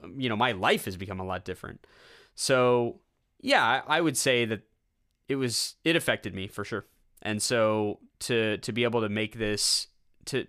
you know, my life has become a lot different. So yeah, I would say that it was it affected me for sure. And so to to be able to make this